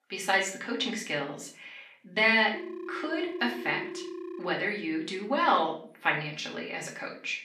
besides the coaching skills that could affect whether you do well financially as a coach.